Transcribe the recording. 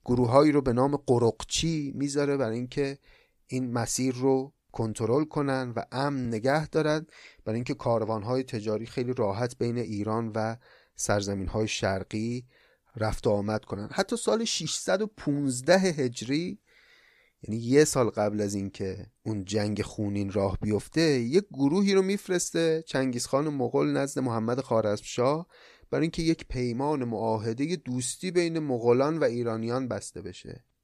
گروههایی رو به نام قرقچی میذاره برای اینکه این مسیر رو کنترل کنن و امن نگه دارد برای اینکه کاروان های تجاری خیلی راحت بین ایران و سرزمین های شرقی رفت و آمد کنن حتی سال 615 هجری یعنی یه سال قبل از اینکه اون جنگ خونین راه بیفته یک گروهی رو میفرسته چنگیزخان مغول نزد محمد خارزبشا برای اینکه یک پیمان معاهده دوستی بین مغولان و ایرانیان بسته بشه